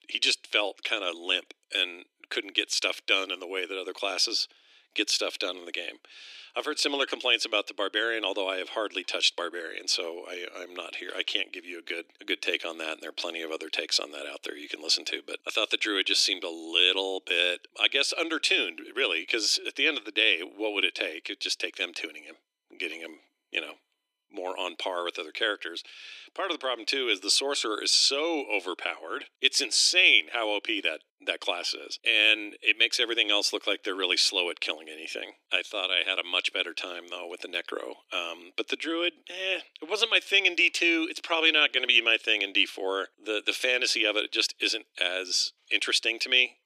he just felt kind of limp and couldn't get stuff done in the way that other classes get stuff done in the game. I've heard similar complaints about the barbarian, although I have hardly touched barbarian, so I, I'm not here. I can't give you a good a good take on that. And there are plenty of other takes on that out there you can listen to. But I thought the Druid just seemed a little bit, I guess, undertuned, really, because at the end of the day, what would it take? it just take them tuning him, and getting him, you know, more on par with other characters. Part of the problem too is the sorcerer is so overpowered. It's insane how OP that. That class is, and it makes everything else look like they're really slow at killing anything. I thought I had a much better time though with the necro, um, but the druid, eh, it wasn't my thing in D two. It's probably not going to be my thing in D four. the The fantasy of it just isn't as interesting to me